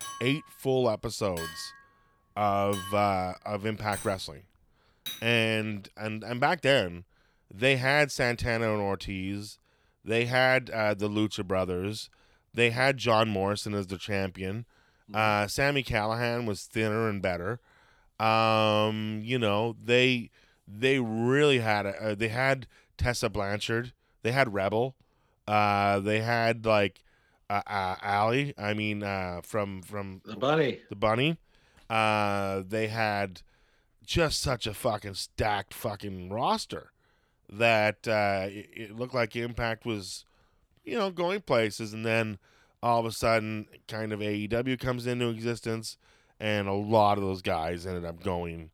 eight full episodes of uh, of Impact Wrestling. And, and and back then, they had Santana and Ortiz. They had uh, the Lucha Brothers. They had John Morrison as the champion. Uh, Sammy Callahan was thinner and better. Um, you know they they really had a, uh, they had Tessa Blanchard. They had Rebel. Uh, they had like uh, uh, Ali. I mean uh, from from the Bunny. The Bunny. Uh, they had. Just such a fucking stacked fucking roster that uh, it, it looked like Impact was, you know, going places. And then all of a sudden, kind of AEW comes into existence. And a lot of those guys ended up going